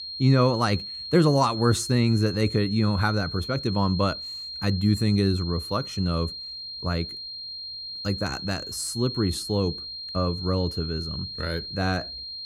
you know like there's a lot worse things that they could you know have that perspective on but I do think it is a reflection of like like that that slippery slope of relativism right that